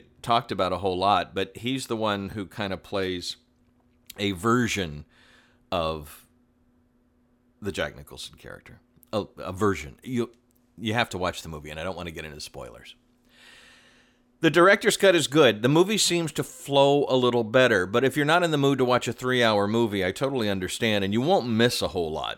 talked about a whole lot, but he's the one who kind of plays a version of the Jack Nicholson character. A, a version. You you have to watch the movie and I don't want to get into spoilers. The director's cut is good. The movie seems to flow a little better, but if you're not in the mood to watch a three hour movie, I totally understand, and you won't miss a whole lot